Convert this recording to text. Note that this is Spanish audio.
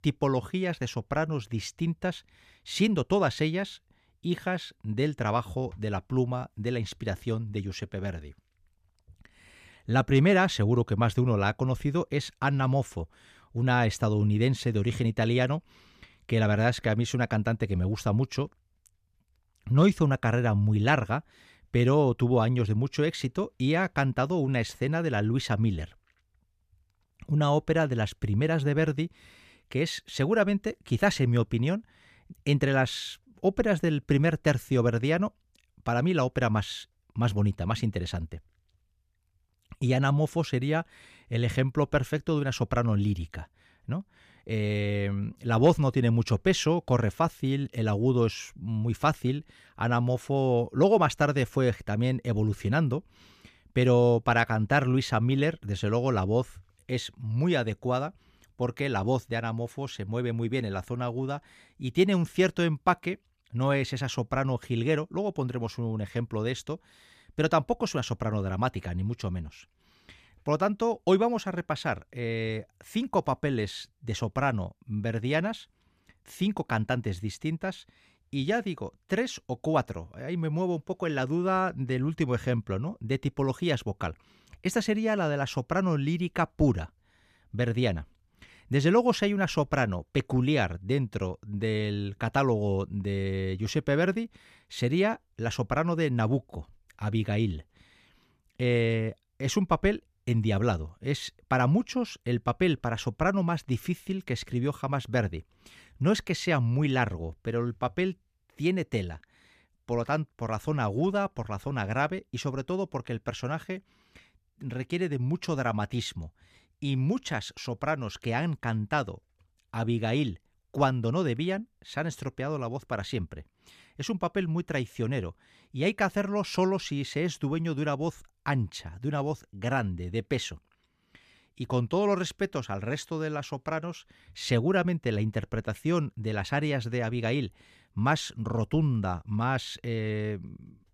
de sopranos distintas, siendo todas ellas hijas del trabajo, de la pluma, de la inspiración de Giuseppe Verdi. La primera, seguro que más de uno la ha conocido, es Anna Moffo, una estadounidense de origen italiano, que la verdad es que a mí es una cantante que me gusta mucho. No hizo una carrera muy larga, pero tuvo años de mucho éxito y ha cantado una escena de la Luisa Miller. Una ópera de las primeras de Verdi que es seguramente, quizás en mi opinión, entre las óperas del primer tercio verdiano, para mí la ópera más, más bonita, más interesante. Y Anamofo sería el ejemplo perfecto de una soprano lírica. ¿no? Eh, la voz no tiene mucho peso, corre fácil, el agudo es muy fácil. Anamofo luego más tarde fue también evolucionando, pero para cantar Luisa Miller, desde luego la voz... Es muy adecuada porque la voz de Ana mofo se mueve muy bien en la zona aguda y tiene un cierto empaque. No es esa soprano Gilguero, luego pondremos un ejemplo de esto, pero tampoco es una soprano dramática, ni mucho menos. Por lo tanto, hoy vamos a repasar eh, cinco papeles de soprano verdianas, cinco cantantes distintas, y ya digo, tres o cuatro. Ahí me muevo un poco en la duda del último ejemplo, ¿no? De tipologías vocal. Esta sería la de la soprano lírica pura, verdiana. Desde luego, si hay una soprano peculiar dentro del catálogo de Giuseppe Verdi, sería la soprano de Nabucco, Abigail. Eh, es un papel endiablado. Es para muchos el papel para soprano más difícil que escribió jamás Verdi. No es que sea muy largo, pero el papel. Tiene tela, por lo tanto, por la zona aguda, por la zona grave y sobre todo porque el personaje requiere de mucho dramatismo y muchas sopranos que han cantado a Abigail cuando no debían, se han estropeado la voz para siempre. Es un papel muy traicionero y hay que hacerlo solo si se es dueño de una voz ancha, de una voz grande, de peso y con todos los respetos al resto de las sopranos seguramente la interpretación de las áreas de Abigail más rotunda más, eh,